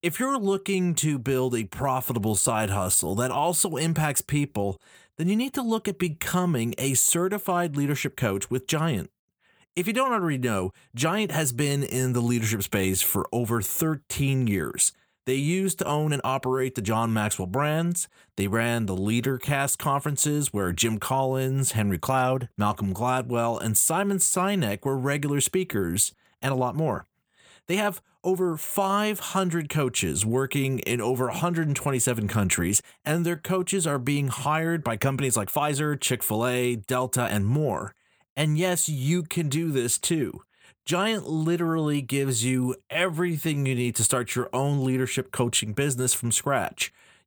If you're looking to build a profitable side hustle that also impacts people, then you need to look at becoming a certified leadership coach with Giant. If you don't already know, Giant has been in the leadership space for over 13 years. They used to own and operate the John Maxwell brands. They ran the LeaderCast conferences where Jim Collins, Henry Cloud, Malcolm Gladwell, and Simon Sinek were regular speakers, and a lot more. They have over 500 coaches working in over 127 countries, and their coaches are being hired by companies like Pfizer, Chick fil A, Delta, and more. And yes, you can do this too. Giant literally gives you everything you need to start your own leadership coaching business from scratch.